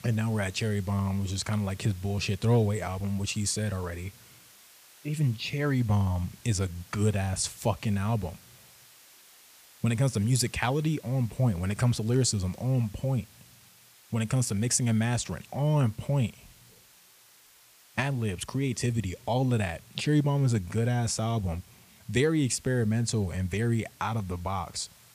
and now we're at Cherry Bomb, which is kind of like his bullshit throwaway album, which he said already. Even Cherry Bomb is a good ass fucking album. When it comes to musicality, on point. When it comes to lyricism, on point. When it comes to mixing and mastering, on point. Ad libs, creativity, all of that. Cherry Bomb is a good ass album. Very experimental and very out of the box